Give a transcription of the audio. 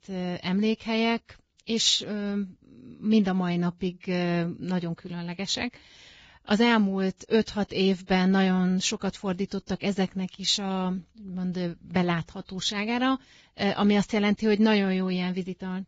emlékhelyek, és mind a mai napig nagyon különlegesek. Az elmúlt 5-6 évben nagyon sokat fordítottak ezeknek is a mondja, beláthatóságára, ami azt jelenti, hogy nagyon jó ilyen vizital